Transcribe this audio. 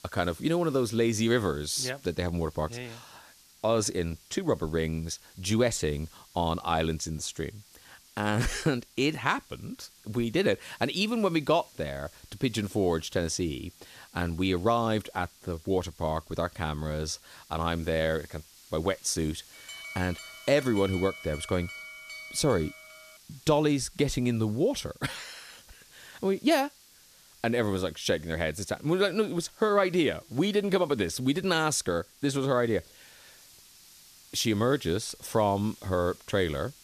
a kind of, you know, one of those lazy rivers yep. that they have in water parks, yeah, yeah. us in two rubber rings duetting on islands in the stream. and it happened. we did it. and even when we got there to pigeon forge, tennessee, and we arrived at the water park with our cameras, and i'm there in kind of my wetsuit, and everyone who worked there was going, Sorry, Dolly's getting in the water. and we, yeah, and everyone's like shaking their heads. It's like no, it was her idea. We didn't come up with this. We didn't ask her. This was her idea. She emerges from her trailer